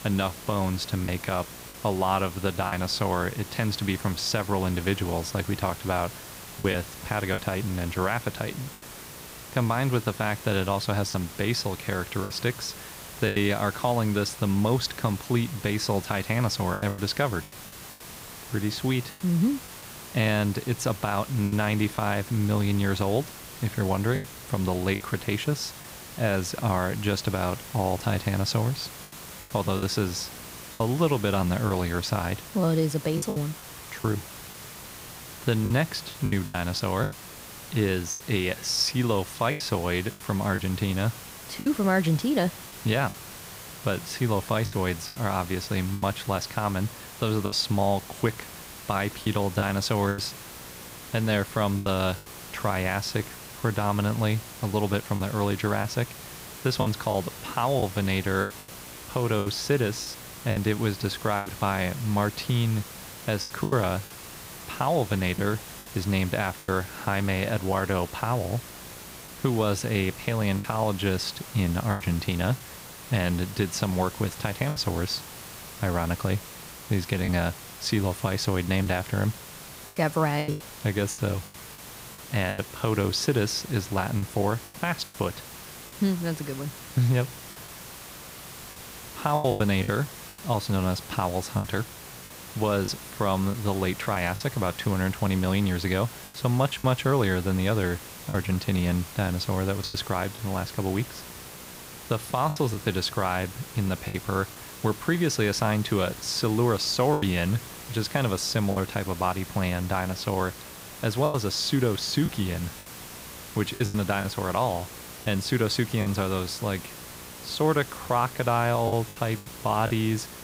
enough bones to make up a lot of the dinosaur, it tends to be from several individuals, like we talked about with Patagotitan and Giraffotitan. Combined with the fact that it also has some basal characteristics, they are calling this the most complete basal titanosaur ever discovered. Pretty sweet. Mm-hmm. And it's about 95 million years old, if you're wondering, from the late Cretaceous, as are just about all titanosaurs. Although this is. A little bit on the earlier side. Well, it is a basal one. True. The next new dinosaur is a coelophysoid from Argentina. Two from Argentina? Yeah, but coelophysoids are obviously much less common. Those are the small, quick, bipedal dinosaurs, and they're from the Triassic predominantly, a little bit from the early Jurassic. This one's called Powellvenator podocytus. And it was described by Martin Escura. Powell Venator is named after Jaime Eduardo Powell, who was a paleontologist in Argentina and did some work with titanosaurs, ironically. He's getting a celophyssoid named after him. he has got variety. I guess so. And Podocytus is Latin for fast foot. That's a good one. yep. Powell Venator also known as Powell's hunter was from the late triassic about 220 million years ago so much much earlier than the other argentinian dinosaur that was described in the last couple of weeks the fossils that they describe in the paper were previously assigned to a silurosaurian which is kind of a similar type of body plan dinosaur as well as a pseudosuchian which isn't a dinosaur at all and pseudosuchians are those like Sort of crocodile type bodies